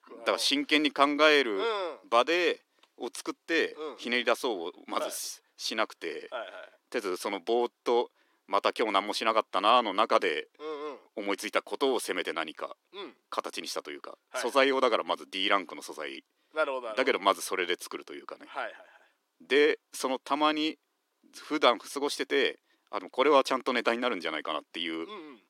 だから真剣に考える場でを作ってひねり出そうをまずしなくてとりあえずそのボーッとまた今日何もしなかったなぁの中で思いついたことをせめて何か形にしたというか素材をだからまず D ランクの素材だけどまずそれで作るというかね。でそのたまに普段過ごしてて。あのこれはちゃんとネタになるんじゃないかなっていう